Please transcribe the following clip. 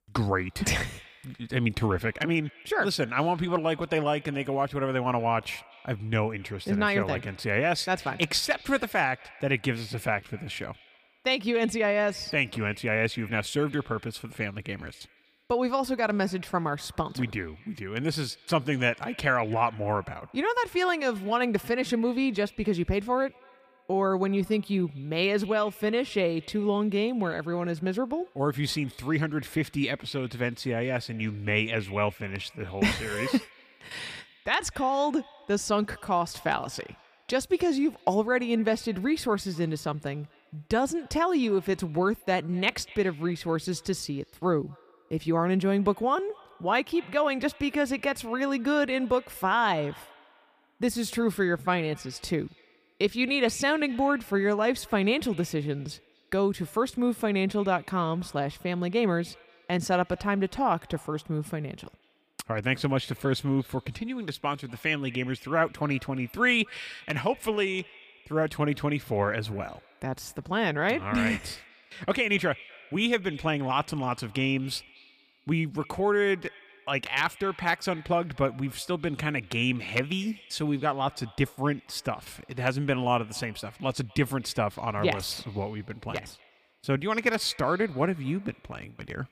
Great. I mean, terrific. I mean, sure. listen, I want people to like what they like and they can watch whatever they want to watch. I have no interest it's in not a show like NCIS. That's fine. Except for the fact that it gives us a fact for this show. Thank you, NCIS. Thank you, NCIS. You have now served your purpose for the Family Gamers. But we've also got a message from our sponsor. We do. We do. And this is something that I care a lot more about. You know that feeling of wanting to finish a movie just because you paid for it? Or when you think you may as well finish a too long game where everyone is miserable. Or if you've seen 350 episodes of NCIS and you may as well finish the whole series. That's called the sunk cost fallacy. Just because you've already invested resources into something doesn't tell you if it's worth that next bit of resources to see it through. If you aren't enjoying book one, why keep going just because it gets really good in book five? This is true for your finances too. If you need a sounding board for your life's financial decisions, go to firstmovefinancial.com slash Gamers and set up a time to talk to First Move Financial. All right. Thanks so much to First Move for continuing to sponsor the Family Gamers throughout 2023 and hopefully throughout 2024 as well. That's the plan, right? All right. okay, Anitra. We have been playing lots and lots of games. We recorded... Like after Packs Unplugged, but we've still been kind of game heavy. So we've got lots of different stuff. It hasn't been a lot of the same stuff, lots of different stuff on our yes. list of what we've been playing. Yes. So, do you want to get us started? What have you been playing, my dear?